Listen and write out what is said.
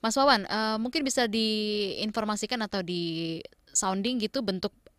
Mas Wawan, uh, mungkin bisa diinformasikan atau di sounding gitu